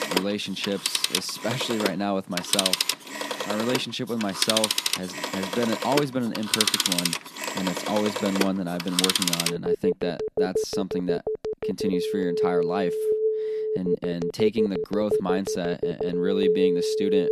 relationships especially right now with myself my relationship with myself has, has been an, always been an imperfect one, and it's always been one that I've been working on. And I think that that's something that continues for your entire life, and and taking the growth mindset and, and really being the student